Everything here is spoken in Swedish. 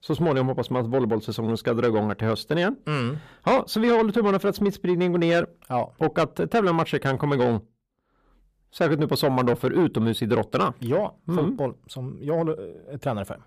så småningom hoppas man att volleybollsäsongen ska dra igång till hösten igen. Mm. Ja, så vi håller tummarna för att smittspridningen går ner ja. och att tävla kan komma igång. Särskilt nu på sommaren då för utomhusidrotterna. Ja, mm. fotboll som jag tränar för. Ja.